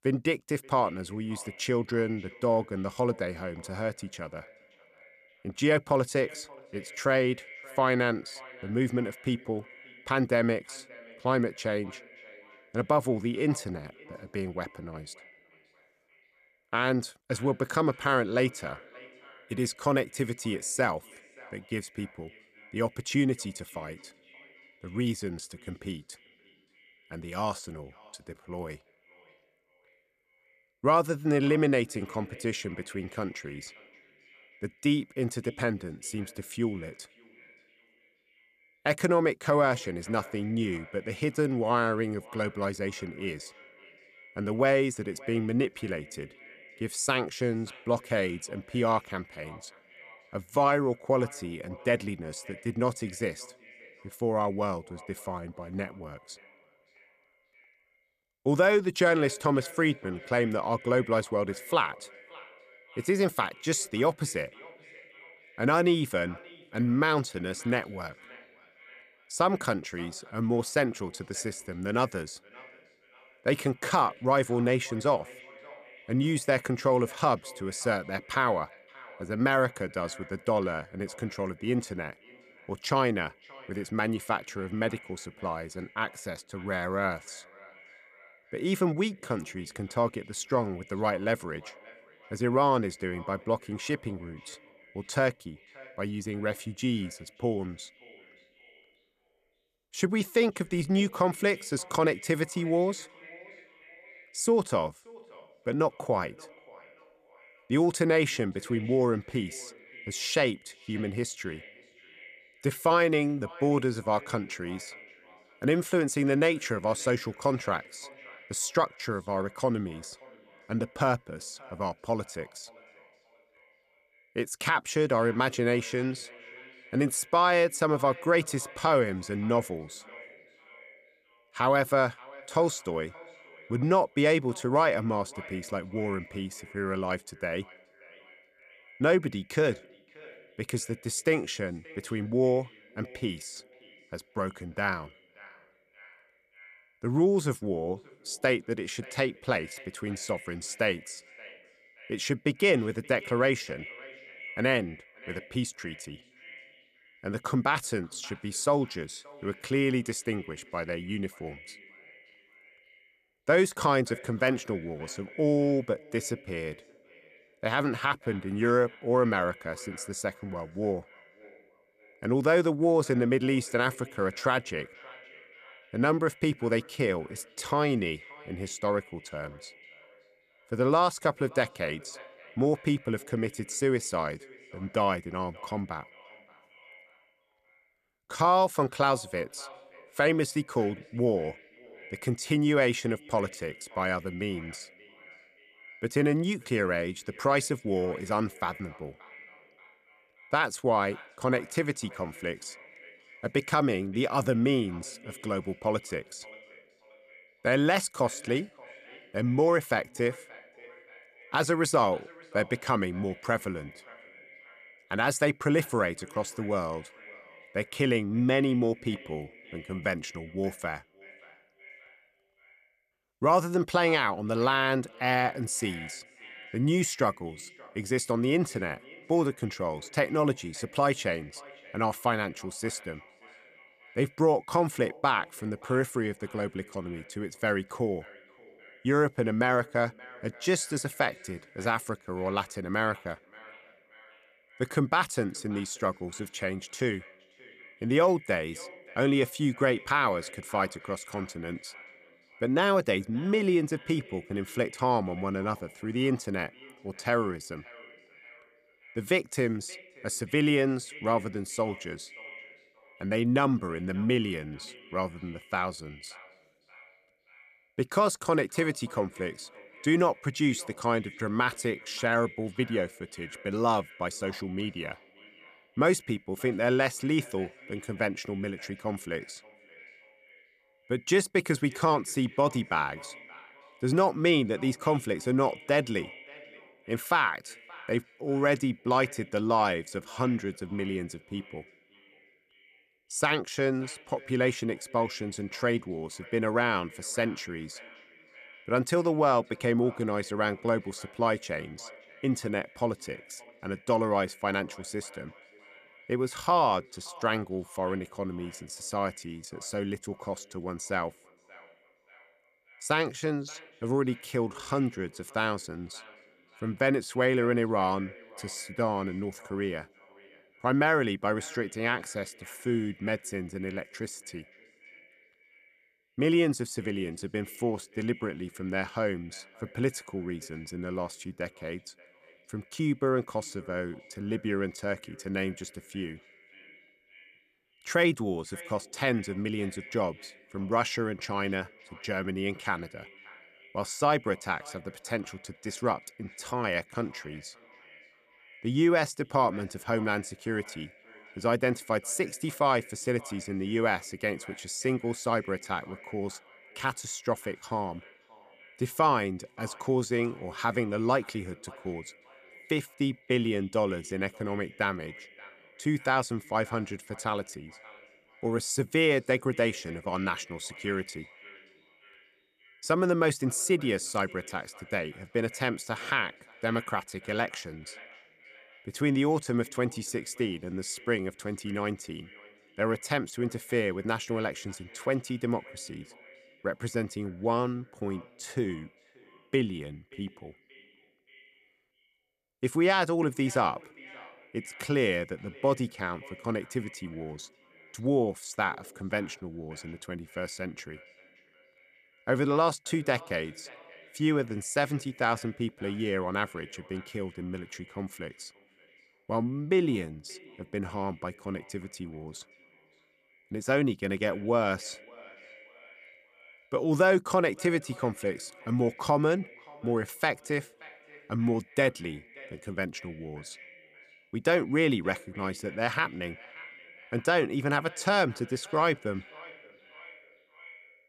Vindictive partners will use the children, the dog, and the holiday home to hurt each other. In geopolitics, it's trade, finance, the movement of people, pandemics, climate change, and above all, the internet that are being weaponised. And as will become apparent later, it is connectivity itself that gives people the opportunity to fight, the reasons to compete, and the arsenal to deploy. Rather than eliminating competition between countries, the deep interdependence seems to fuel it. Economic coercion is nothing new, but the hidden wiring of globalisation is, and the ways that it's being manipulated give sanctions, blockades, and PR campaigns a viral quality and deadliness that did not exist before our world was defined by networks. Although the journalist Thomas Friedman claimed that our globalised world is flat, it is in fact just the opposite an uneven and mountainous network. Some countries are more central to the system than others. They can cut rival nations off and use their control of hubs to assert their power, as America does with the dollar and its control of the internet, or China with its manufacture of medical supplies and access to rare earths. But even weak countries can target the strong with the right leverage, as Iran is doing by blocking shipping routes, or Turkey by using refugees as pawns. Should we think of these new conflicts as connectivity wars? Sort of, but not quite. The alternation between war and peace has shaped human history, defining the borders of our countries and influencing the nature of our social contracts. The structure of our economies and the purpose of our politics. It's captured our imaginations and inspired some of our greatest poems and novels. However, Tolstoy would not be able to write a masterpiece like War and Peace if he were alive today. Nobody could, because the distinction between war and peace has broken down. The rules of war. State that it should take place between sovereign states. It should begin with a declaration and end with a peace treaty. And the combatants should be soldiers who are clearly distinguished by their uniforms. Those kinds of conventional wars have all but disappeared. They haven't happened in Europe or America since the Second World War. And although the wars in the Middle East and Africa are tragic, the number of people they kill is tiny in historical terms. For the last couple of decades, more people have committed suicide than died in armed combat. Carl von Clausewitz famously called war the continuation of politics by other means. But in a nuclear age, the price of war is unfathomable. That's why connectivity conflicts. Are becoming the other means of global politics. They're less costly, they're more effective. As a result, they're becoming more prevalent. And as they proliferate across the world, they're killing many more people than conventional warfare. Rather than playing out on the land, air, and seas, the new struggles exist on the internet, border controls, technology, supply chains, and our financial system. They've brought conflict back from the periphery of the global economy to its very core. Europe and America are just as affected as Africa or Latin America. The combatants in these struggles have changed too. In the old days, only a few great powers could fight across continents. But nowadays, millions of people can inflict harm on one another through the internet or terrorism. The victims are civilians rather than soldiers. And they number in the millions rather than the thousands. Because connectivity conflicts do not produce the kind of dramatic, shareable video footage beloved by social media, most people think they're less lethal than conventional military conflicts. But just because we can't see body bags does not mean that these conflicts are not deadly. In fact, they've already blighted the lives of hundreds of millions of people. Sanctions, population expulsions, and trade wars have been around for centuries. But until the world became organized around global supply chains, internet politics, and a dollarized financial system, it was hard to strangle foreign economies and societies at so little cost to oneself. Sanctions have already killed hundreds of thousands, from Venezuela and Iran to Sudan and North Korea. Primarily by restricting access to food, medicines, and electricity. Millions of civilians have been forced deliberately from their homes for political reasons in the last few decades, from Cuba and Kosovo to Libya and Turkey, to name just a few. Trade wars have cost tens of millions of jobs from Russia and China to Germany and Canada, while cyber attacks have the potential to disrupt entire countries. The US Department of Homeland Security has identified 65 facilities in the US against which a single cyber attack would cause catastrophic harm, defined as causing or having the likelihood to cause $50 billion in economic damage, 2,500 fatalities, or a severe degradation of our national security. Some of the most insidious cyber attacks to date have been attempts to hack democratic elections. Between the autumn of 2016 and the spring of 2019, there were attempts to interfere with national elections in 20 democracies, representing 1.2 billion people. If we add all of these up, it's clear that the body count for connectivity wars dwarfs that of conventional wars in the 21st century. Over the last two decades, fewer than 70,000 people a year on average have been killed in military conflicts. While millions have been harmed by connectivity wars. And it's only going to get worse. But although connectivity conflicts are more common, more effective, and more deadly than conventional wars, we don't really recognise that they're happening and don't even have a term to describe them.